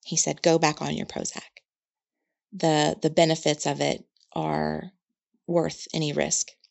he said go back on your Prozac the the benefits of it are worth any risk